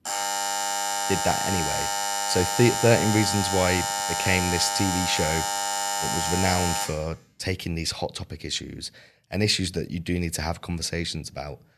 did that anyway. So, Th- thirteen reasons why became this TV show that was renowned for taking these hot topic issues and issues that you do need to have conversations about